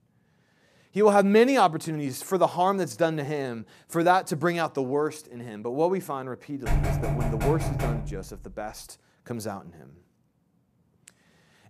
He will have many opportunities for the harm that's done to him, for that to bring out the worst in him. But what we find repeatedly is that when the worst is done to Joseph, the best comes out in him.